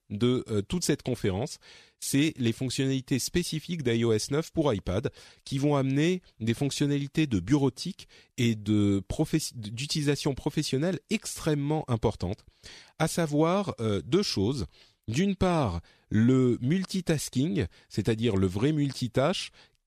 de euh, toute cette conférence. C'est les fonctionnalités spécifiques d'iOS 9 pour iPad qui vont amener des fonctionnalités de bureautique et de professe- d'utilisation professionnelle extrêmement importantes. À savoir euh, deux choses. D'une part, le multitasking, c'est-à-dire le vrai multitâche